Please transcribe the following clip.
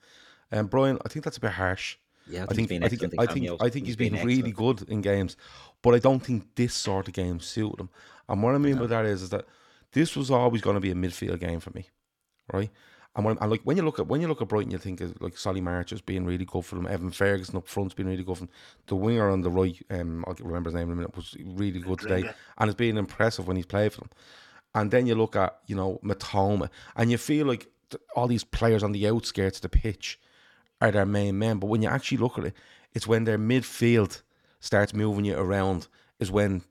And um, Brian, I think that's a bit harsh. Yeah, I think, I think he's been really excellent. good in games. But I don't think this sort of game suited him. And what I mean no. by that is, is that this was always going to be a midfield game for me. Right? And when and like when you look at when you look at Brighton, you think of like Solly March is being really good for them. Evan Ferguson up front's been really good for them. the winger on the right. Um, I'll remember his name in a minute. Was really good today, and has been impressive when he's played for them. And then you look at you know Matoma, and you feel like th- all these players on the outskirts of the pitch are their main men. But when you actually look at it, it's when their midfield starts moving you around is when